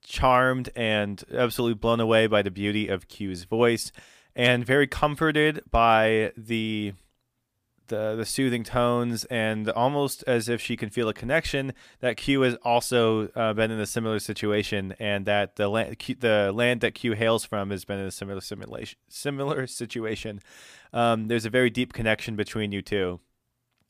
charmed and absolutely blown away by the beauty of Q's voice and very comforted by the, the, the soothing tones, and almost as if she can feel a connection that Q has also uh, been in a similar situation and that the land, Q, the land that Q hails from has been in a similar, similar, similar situation. Um, there's a very deep connection between you two.